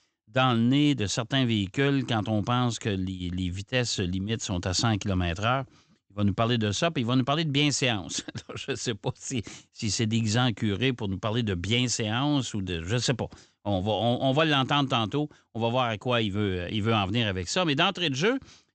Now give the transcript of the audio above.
dans le nez de certains véhicules quand on pense que les, les vitesses limites sont à 100 km/h. Il va nous parler de ça, puis il va nous parler de bienséance. Donc, je ne sais pas si, si c'est des curé pour nous parler de bienséance ou de. Je ne sais pas. On va, on, on va l'entendre tantôt. On va voir à quoi il veut, il veut en venir avec ça. Mais d'entrée de jeu,